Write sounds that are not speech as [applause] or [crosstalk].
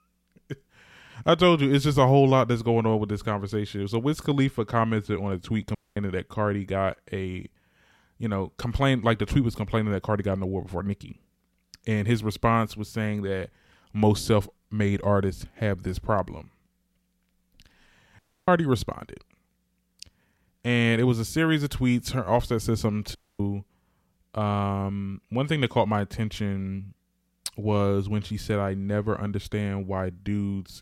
[laughs] I told you it's just a whole lot that's going on with this conversation. So Wiz Khalifa commented on a tweet complaining that Cardi got a you know, complained like the tweet was complaining that Cardi got an award before Nikki. And his response was saying that most self made artists have this problem. Cardi responded. And it was a series of tweets. Her offset system to Um One thing that caught my attention was when she said I never understand why dudes